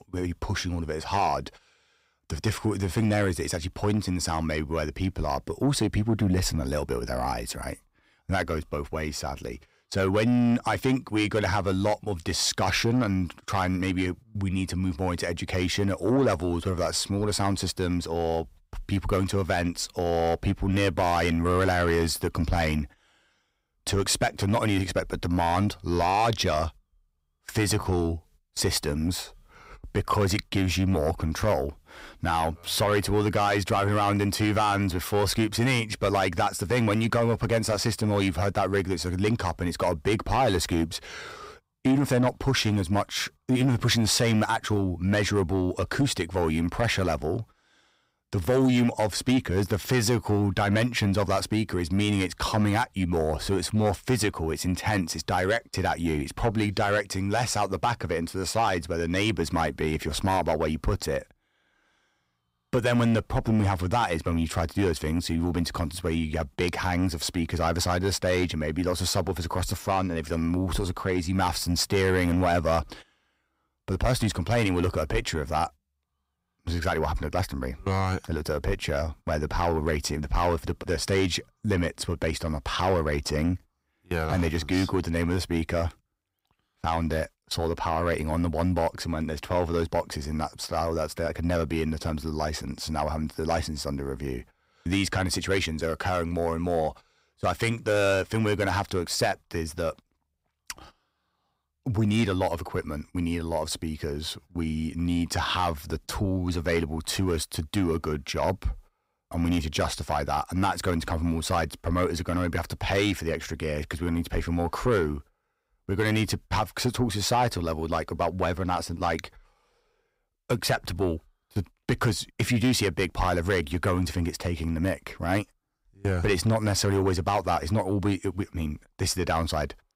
really pushing all of it as hard, the difficult, the thing there is, that it's actually pointing the sound maybe where the people are. But also, people do listen a little bit with their eyes, right? And that goes both ways. Sadly, so when I think we're going to have a lot more discussion and try and maybe we need to move more into education at all levels, whether that's smaller sound systems or People going to events or people nearby in rural areas that complain to expect and not only expect but demand larger physical systems because it gives you more control. Now, sorry to all the guys driving around in two vans with four scoops in each, but like that's the thing when you go up against that system or you've heard that rig that's a like link up and it's got a big pile of scoops, even if they're not pushing as much, even if they're pushing the same actual measurable acoustic volume pressure level the volume of speakers the physical dimensions of that speaker is meaning it's coming at you more so it's more physical it's intense it's directed at you it's probably directing less out the back of it into the sides where the neighbours might be if you're smart about where you put it but then when the problem we have with that is when you try to do those things so you've all been to concerts where you have big hangs of speakers either side of the stage and maybe lots of subwoofers across the front and they've done all sorts of crazy maths and steering and whatever but the person who's complaining will look at a picture of that this is exactly what happened at glastonbury right i looked at a picture where the power rating the power of the, the stage limits were based on a power rating yeah and they happens. just googled the name of the speaker found it saw the power rating on the one box and went, there's 12 of those boxes in that style That's that could never be in the terms of the license and so now we're having the license under review these kind of situations are occurring more and more so i think the thing we're going to have to accept is that we need a lot of equipment. We need a lot of speakers. We need to have the tools available to us to do a good job, and we need to justify that. And that's going to come from all sides. Promoters are going to maybe have to pay for the extra gear because we are going to need to pay for more crew. We're going to need to have cause it's a talk societal level, like about whether or that's like acceptable. To, because if you do see a big pile of rig, you're going to think it's taking the mic, right? Yeah. But it's not necessarily always about that. It's not always... It, I mean, this is the downside.